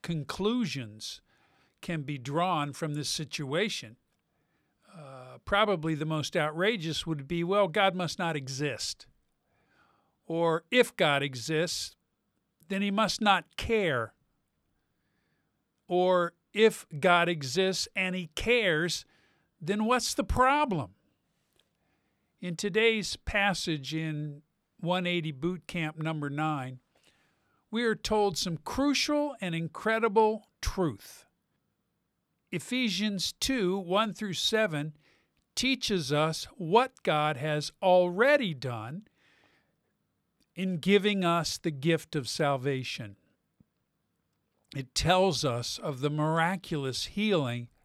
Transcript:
conclusions can be drawn from this situation. Uh, probably the most outrageous would be well, God must not exist. Or if God exists, then he must not care. Or if God exists and he cares, then what's the problem? In today's passage in 180 Boot Camp number 9, we are told some crucial and incredible truth. Ephesians 2 1 through 7 teaches us what God has already done in giving us the gift of salvation. It tells us of the miraculous healing